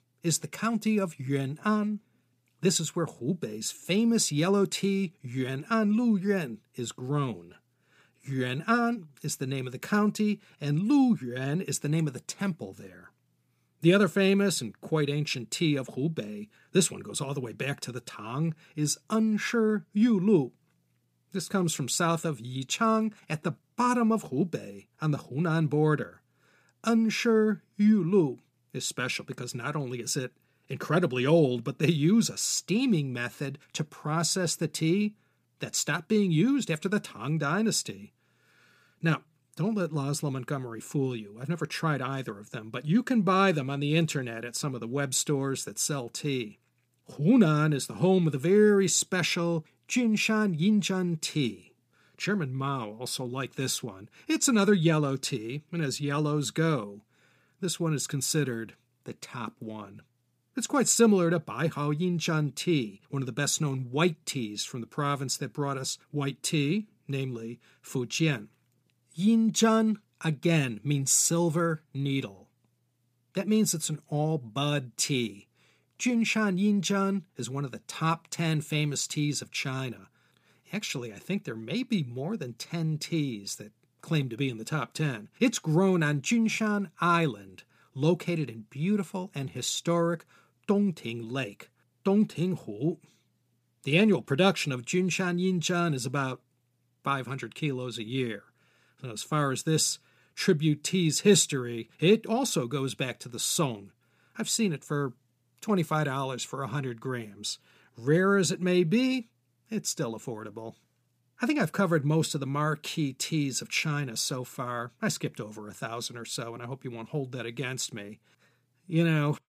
is the county of Yuan'an. This is where Hubei's famous yellow tea, Yuan'an Lu Yuan, is grown. Yuan'an is the name of the county, and Lu Yuan is the name of the temple there. The other famous and quite ancient tea of Hubei, this one goes all the way back to the Tang, is Yu Yulu. This comes from south of Yichang at the bottom of Hubei on the Hunan border. Unsure Yulu is special because not only is it incredibly old, but they use a steaming method to process the tea that stopped being used after the Tang Dynasty. Now, don't let Laszlo Montgomery fool you. I've never tried either of them, but you can buy them on the internet at some of the web stores that sell tea. Hunan is the home of the very special Jinshan Yinzhen tea. German Mao also liked this one. It's another yellow tea, and as yellows go, this one is considered the top one. It's quite similar to Baihao Yin tea, one of the best known white teas from the province that brought us white tea, namely Fujian. Yin again, means silver needle. That means it's an all bud tea. Junshan Yin is one of the top 10 famous teas of China. Actually, I think there may be more than 10 teas that claim to be in the top 10. It's grown on Jinshan Island, located in beautiful and historic Dongting Lake, Dongtinghu. Hu. The annual production of Jinshan Yinzhan is about 500 kilos a year. So as far as this tribute tea's history, it also goes back to the Song. I've seen it for $25 for 100 grams. Rare as it may be, it's still affordable. i think i've covered most of the marquee teas of china so far i skipped over a thousand or so and i hope you won't hold that against me you know